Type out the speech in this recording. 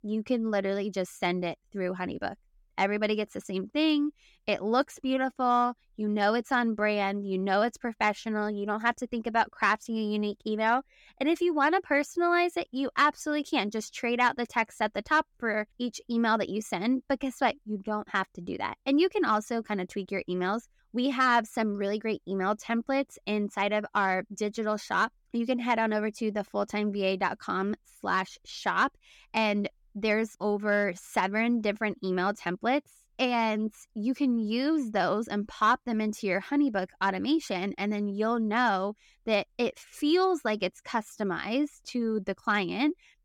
you can literally just send it through Honeybook everybody gets the same thing. It looks beautiful. You know, it's on brand, you know, it's professional, you don't have to think about crafting a unique email. And if you want to personalize it, you absolutely can just trade out the text at the top for each email that you send. But guess what, you don't have to do that. And you can also kind of tweak your emails. We have some really great email templates inside of our digital shop, you can head on over to the fulltimeva.com slash shop. And there's over seven different email templates, and you can use those and pop them into your Honeybook automation. And then you'll know that it feels like it's customized to the client